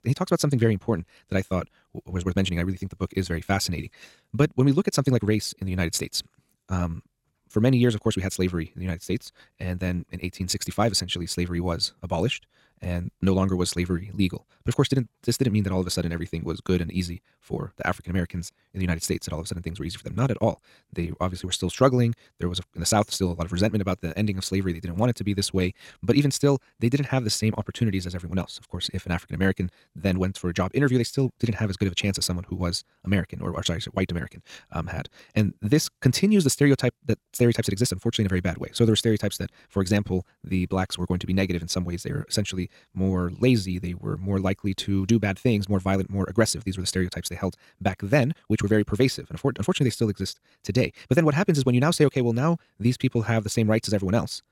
and he talks about something very important that I thought was worth mentioning I really think the book is very fascinating but when we look at something like race in the United States um, for many years of course we had slavery in the United States and then in 1865 essentially slavery was abolished and no longer was slavery legal but of course didn't this didn't mean that all of a sudden everything was good and easy for the African Americans in the United States, that all of a sudden things were easy for them. Not at all. They obviously were still struggling. There was a, in the South still a lot of resentment about the ending of slavery. They didn't want it to be this way. But even still, they didn't have the same opportunities as everyone else. Of course, if an African American then went for a job interview, they still didn't have as good of a chance as someone who was american or, or sorry white american um, had and this continues the stereotype that stereotypes that exist unfortunately in a very bad way so there were stereotypes that for example the blacks were going to be negative in some ways they were essentially more lazy they were more likely to do bad things more violent more aggressive these were the stereotypes they held back then which were very pervasive and unfortunately they still exist Today. But then what happens is when you now say, okay, well, now these people have the same rights as everyone else,